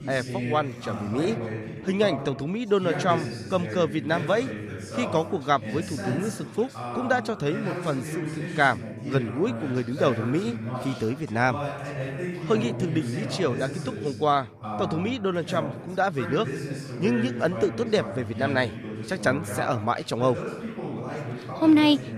Air Force One trở về Mỹ. Hình ảnh Tổng thống Mỹ Donald Trump cầm cờ Việt Nam vẫy khi có cuộc gặp với Thủ tướng Nguyễn Xuân Phúc cũng đã cho thấy một phần sự thiện cảm gần gũi của người đứng đầu nước Mỹ khi tới Việt Nam. Hội nghị thượng đỉnh Mỹ Triều đã kết thúc hôm qua, Tổng thống Mỹ Donald Trump cũng đã về nước, nhưng những ấn tượng tốt đẹp về Việt Nam này chắc chắn sẽ ở mãi trong ông. Hôm nay,